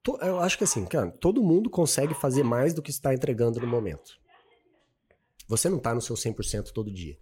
to, eu acho que assim, cara, todo mundo consegue fazer mais do que está entregando no momento. Você não está no seu 100% todo dia.